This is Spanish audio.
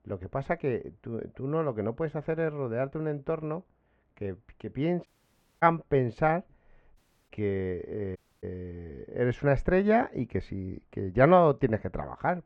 lo que pasa que tú, tú no lo que no puedes hacer es rodearte un entorno que, que piense hagan pensar que eh, eres una estrella y que, sí, que ya no tienes que trabajar